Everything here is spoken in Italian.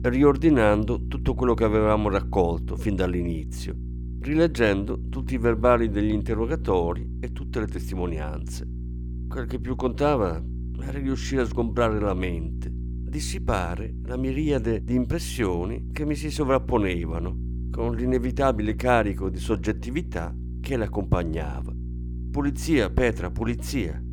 riordinando tutto quello che avevamo raccolto fin dall'inizio, rileggendo tutti i verbali degli interrogatori e tutte le testimonianze. Quel che più contava era riuscire a sgombrare la mente, dissipare la miriade di impressioni che mi si sovrapponevano con l'inevitabile carico di soggettività che l'accompagnava. «Pulizia, Petra, pulizia!»